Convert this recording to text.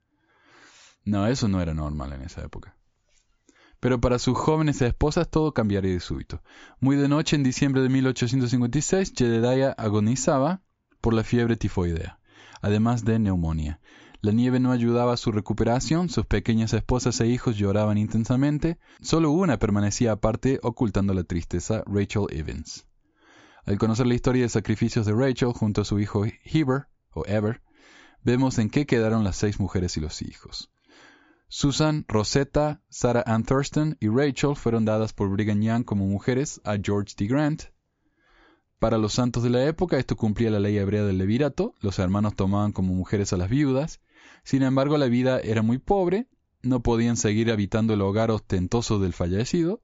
No, eso no era normal en esa época. Pero para sus jóvenes y esposas todo cambiaría de súbito. Muy de noche, en diciembre de 1856, Jedediah agonizaba por la fiebre tifoidea, además de neumonía. La nieve no ayudaba a su recuperación, sus pequeñas esposas e hijos lloraban intensamente, solo una permanecía aparte ocultando la tristeza, Rachel Evans. Al conocer la historia de sacrificios de Rachel junto a su hijo Heber, o Ever, vemos en qué quedaron las seis mujeres y los hijos. Susan, Rosetta, Sarah Ann Thurston y Rachel fueron dadas por Brigham Young como mujeres a George D. Grant. Para los santos de la época esto cumplía la ley hebrea del Levirato, los hermanos tomaban como mujeres a las viudas, sin embargo, la vida era muy pobre, no podían seguir habitando el hogar ostentoso del fallecido.